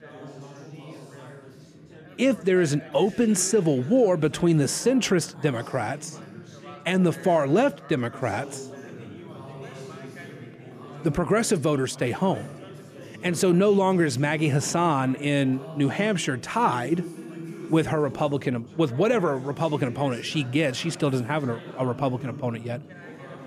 If there is an open civil war between the centrist Democrats and the far left Democrats, the progressive voters stay home. And so no longer is Maggie Hassan in New Hampshire tied with her Republican, with whatever Republican opponent she gets. She still doesn't have a a Republican opponent yet.